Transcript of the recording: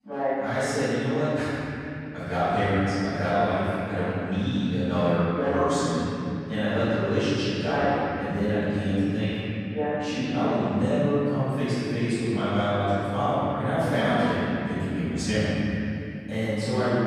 right. i said you know what i've got parents i've got a life i don't need another yep. person and i let the relationship die right. and then i began to think Yeah. Shoot, I will never come face to face with my biological father. And I found him thinking it was him. And so I